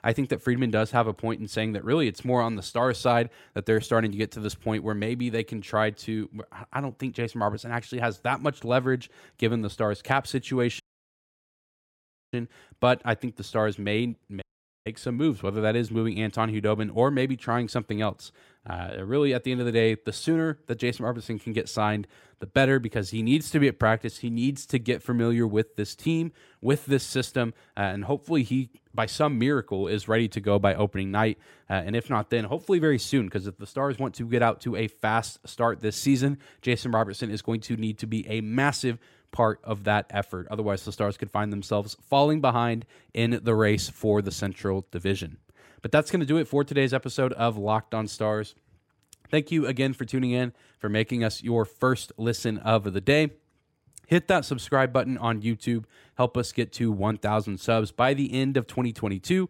I think that Friedman does have a point in saying that really it's more on the star side that they're starting to get to this point where maybe they can try to. I don't think Jason Robertson actually has that much leverage given the stars' cap situation, but I think the stars may make some moves, whether that is moving Anton Hudobin or maybe trying something else. Uh, really, at the end of the day, the sooner that Jason Robertson can get signed, the better because he needs to be at practice. He needs to get familiar with this team, with this system. Uh, and hopefully, he, by some miracle, is ready to go by opening night. Uh, and if not then, hopefully very soon because if the Stars want to get out to a fast start this season, Jason Robertson is going to need to be a massive part of that effort. Otherwise, the Stars could find themselves falling behind in the race for the Central Division. But that's going to do it for today's episode of Locked On Stars. Thank you again for tuning in, for making us your first listen of the day. Hit that subscribe button on YouTube. Help us get to 1,000 subs by the end of 2022.